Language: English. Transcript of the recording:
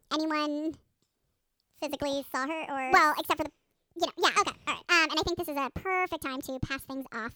anyone physically saw her or. Well, s- except for the. You know, yeah, okay, all right. Um, and I think this is a perfect time to pass things off,